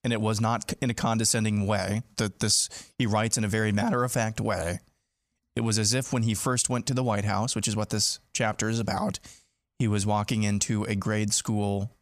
And it was not in a condescending way that this he writes in a very matter-of-fact way. It was as if when he first went to the White House, which is what this chapter is about, he was walking into a grade school